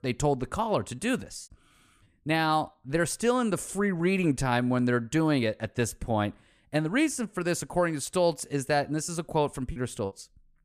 they told the caller to do this now they're still in the free reading time when they're doing it at this point and the reason for this according to Stoltz is that and this is a quote from Peter Stoltz